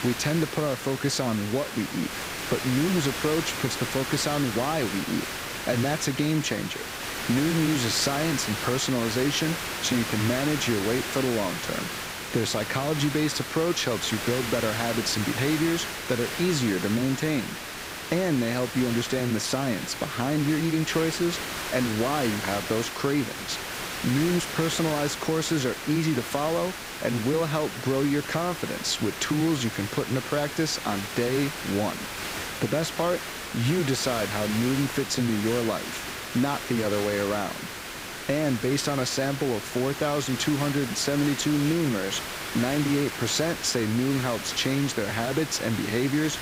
we tend to put our focus on what we eat, but Noom's approach puts the focus on why we eat, and that's a game changer. Noom uses science and personalization so you can manage your weight for the long term. Their psychology-based approach helps you build better habits and behaviors that are easier to maintain. And they help you understand the science behind your eating choices and why you have those cravings. Noom's personalized courses are easy to follow and will help grow your confidence with tools you can put into practice on day one. The best part you decide how Noom fits into your life, not the other way around. And based on a sample of 4,272 Noomers, 98% say Noom helps change their habits and behaviors